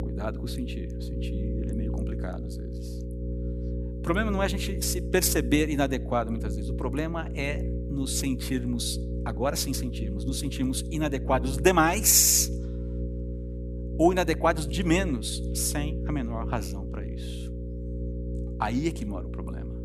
Cuidado com o sentir, sentir ele é meio complicado às vezes. O problema não é a gente se perceber inadequado muitas vezes, o problema é nos sentirmos, agora sim sentirmos, nos sentirmos inadequados demais, ou inadequados de menos, sem a menor razão para isso. Aí é que mora o problema.